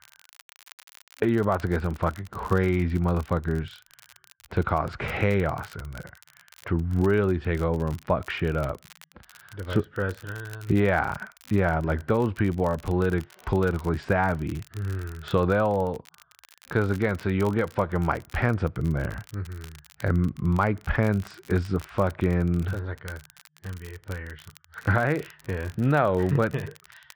mm-hmm. you're about to get some fucking crazy motherfuckers to cause chaos in there, to really take over and fuck shit up the vice so, president and yeah yeah like yeah. those people are politic politically savvy mm-hmm. so they'll cause again so you'll get fucking Mike Pence up in there mm-hmm. and Mike Pence is a fucking sounds like a NBA player or something right yeah no but